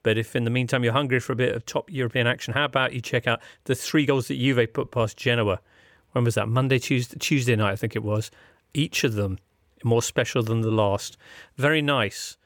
But if in the meantime you're hungry for a bit of top European action, how about you check out the three goals that Juve put past Genoa? When was that? Monday, Tuesday, Tuesday night, I think it was. Each of them more special than the last. Very nice.